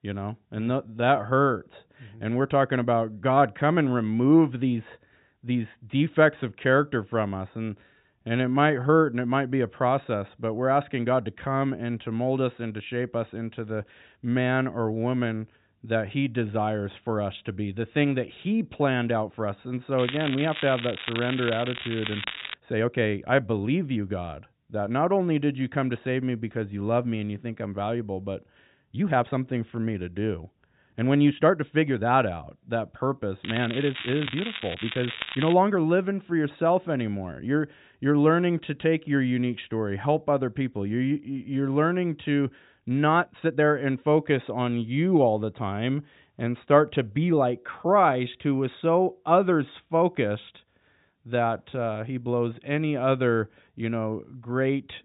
you know, and mm-hmm. th- that hurts. Mm-hmm. And we're talking about God come and remove these. These defects of character from us. And, and it might hurt and it might be a process, but we're asking God to come and to mold us and to shape us into the man or woman that He desires for us to be, the thing that He planned out for us. And so, again, we have to have that surrender attitude and say, okay, I believe you, God, that not only did you come to save me because you love me and you think I'm valuable, but you have something for me to do. And when you start to figure that out, that purpose, man, it is, it is beautiful because you're no longer living for yourself anymore. You're you're learning to take your unique story, help other people. You're you're learning to not sit there and focus on you all the time and start to be like Christ, who was so others focused that uh, he blows any other you know great